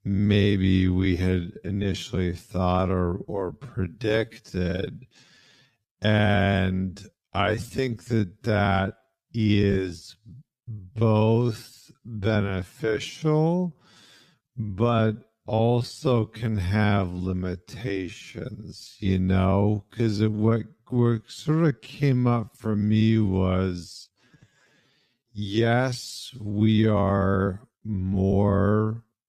maybe we had initially thought or, or predicted and i think that that is both beneficial but also can have limitations you know because what, what sort of came up for me was yes we are more